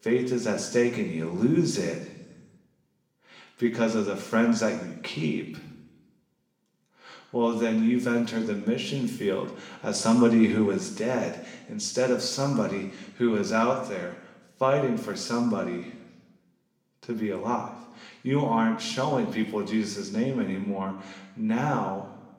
faith is at stake and you lose it, because of the friends that you keep, well, then you've entered the mission field as somebody who is dead instead of somebody who is out there fighting for somebody to be alive. You aren't showing people Jesus' name anymore. Now